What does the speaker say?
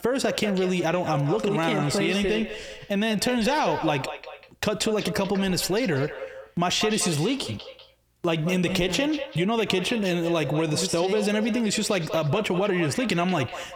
first, I can't really, I don't, I'm looking you around, I don't see anything. It. And then it turns out, like, cut to like a couple minutes later, my shit is just leaking. Like, in the yeah. kitchen, you know, the kitchen and like where the, the stove sink. is and everything, it's just like a bunch of water just leaking. I'm like,